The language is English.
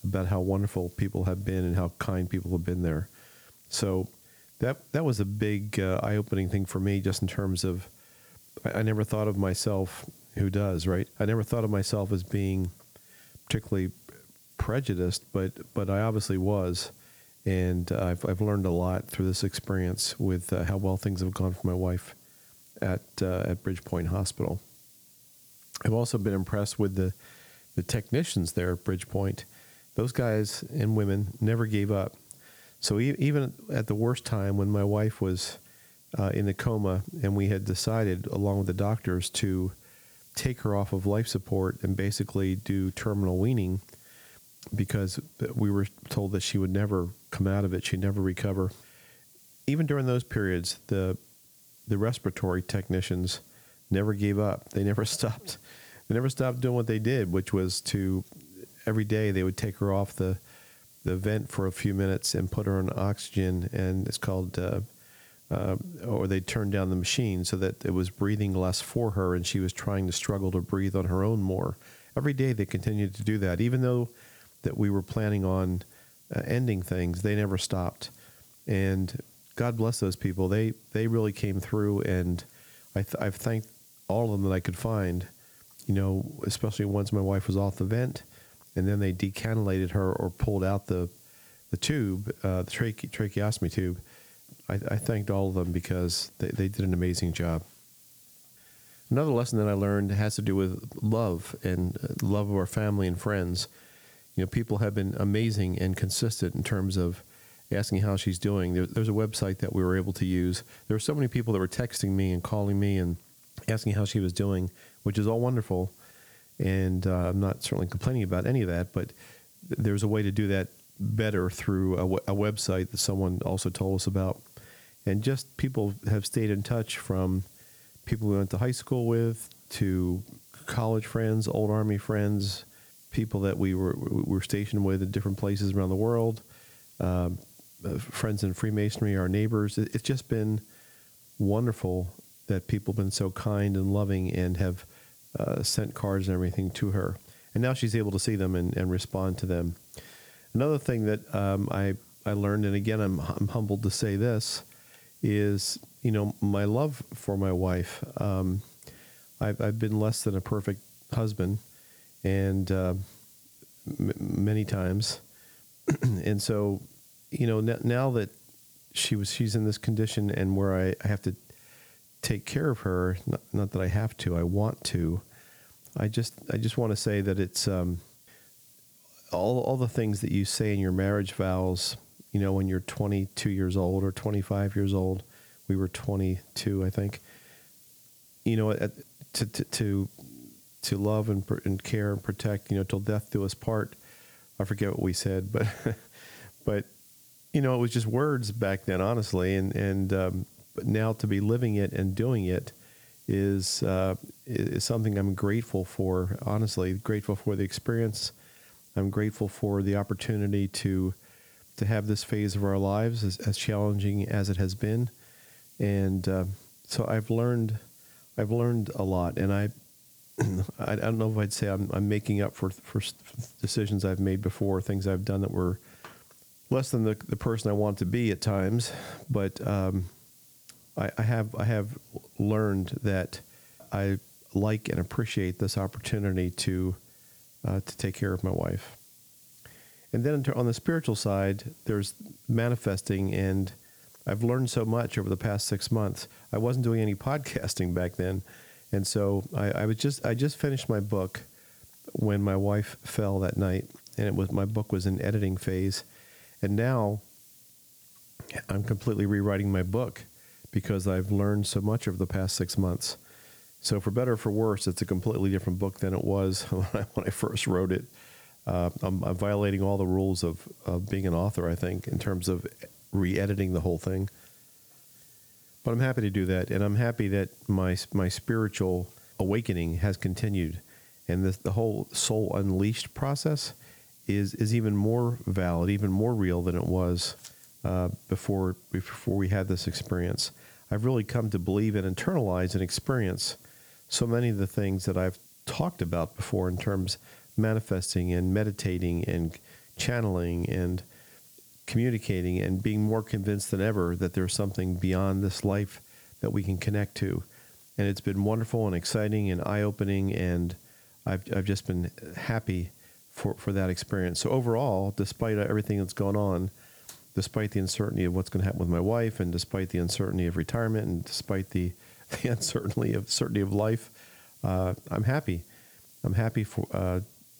about how wonderful people have been and how kind people have been there so that, that was a big uh, eye opening thing for me, just in terms of I, I never thought of myself, who does, right? I never thought of myself as being particularly prejudiced, but, but I obviously was. And uh, I've, I've learned a lot through this experience with uh, how well things have gone for my wife at, uh, at Bridgepoint Hospital. I've also been impressed with the, the technicians there at Bridgepoint. Those guys and women never gave up. So even at the worst time when my wife was uh, in the coma and we had decided along with the doctors to take her off of life support and basically do terminal weaning because we were told that she would never come out of it, she'd never recover. Even during those periods the the respiratory technicians never gave up. They never stopped. They never stopped doing what they did, which was to every day they would take her off the the vent for a few minutes, and put her on oxygen, and it's called, uh, uh, or they turned down the machine so that it was breathing less for her, and she was trying to struggle to breathe on her own more. Every day they continued to do that, even though that we were planning on uh, ending things. They never stopped, and God bless those people. They they really came through, and I th- I've thanked all of them that I could find, you know, especially once my wife was off the vent. And then they decannulated her, or pulled out the, the tube, uh, the trache- tracheostomy tube. I, I thanked all of them because they, they did an amazing job. Another lesson that I learned has to do with love and love of our family and friends. You know, people have been amazing and consistent in terms of asking how she's doing. There, there's a website that we were able to use. There were so many people that were texting me and calling me and asking how she was doing, which is all wonderful. And uh, I'm not certainly complaining about any of that, but there's a way to do that better through a, a website that someone also told us about. And just people have stayed in touch from people we went to high school with to college friends, old army friends, people that we were, we were stationed with in different places around the world, uh, friends in Freemasonry, our neighbors. It, it's just been wonderful that people have been so kind and loving and have. Uh, sent cards and everything to her. And now she's able to see them and, and respond to them. Another thing that um, I, I learned and again, I'm'm I'm humbled to say this is you know, my love for my wife. Um, I've, I've been less than a perfect husband and uh, m- many times. and so you know n- now that she was she's in this condition and where I, I have to take care of her, not, not that I have to, I want to. I just I just want to say that it's um, all, all the things that you say in your marriage vows. You know, when you're 22 years old or 25 years old, we were 22, I think. You know, at, to, to, to to love and, and care and protect. You know, till death do us part. I forget what we said, but but you know, it was just words back then, honestly. And and um, now to be living it and doing it is. Uh, is something I'm grateful for. Honestly, grateful for the experience. I'm grateful for the opportunity to to have this phase of our lives, as, as challenging as it has been. And uh, so I've learned I've learned a lot. And I I, I don't know if I'd say I'm, I'm making up for for decisions I've made before, things I've done that were less than the, the person I want to be at times. But um, I, I have I have learned that I like and appreciate this opportunity to, uh, to take care of my wife. And then on the spiritual side, there's manifesting and I've learned so much over the past six months. I wasn't doing any podcasting back then. And so I, I was just, I just finished my book when my wife fell that night and it was my book was in editing phase. And now I'm completely rewriting my book because I've learned so much over the past six months. So, for better or for worse, it's a completely different book than it was when I, when I first wrote it. Uh, I'm, I'm violating all the rules of, of being an author, I think, in terms of re editing the whole thing. But I'm happy to do that. And I'm happy that my, my spiritual awakening has continued. And this, the whole soul unleashed process is is even more valid, even more real than it was uh, before, before we had this experience. I've really come to believe and internalize an experience so many of the things that i've talked about before in terms manifesting and meditating and channeling and communicating and being more convinced than ever that there's something beyond this life that we can connect to and it's been wonderful and exciting and eye-opening and i've, I've just been happy for, for that experience so overall despite everything that's going on despite the uncertainty of what's going to happen with my wife and despite the uncertainty of retirement and despite the the uncertainty of certainty of life uh, i'm happy i'm happy for uh,